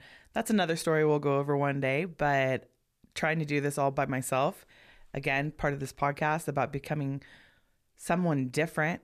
that's another story we'll go over one day. But trying to do this all by myself again, part of this podcast about becoming someone different